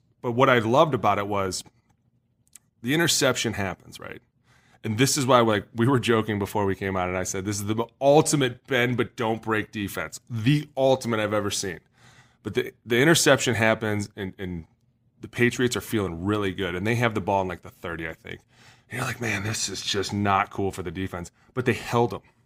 but what I loved about it was the interception happens, right? And this is why like we were joking before we came out and I said this is the ultimate bend but don't break defense. The ultimate I've ever seen. But the, the interception happens and, and the Patriots are feeling really good and they have the ball in like the thirty, I think. And you're like, Man, this is just not cool for the defense. But they held them.